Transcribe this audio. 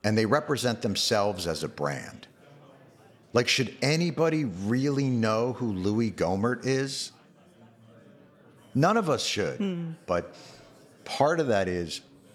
and they represent themselves as a brand. Like, should anybody really know who Louis Gomert is? None of us should. Mm. But part of that is,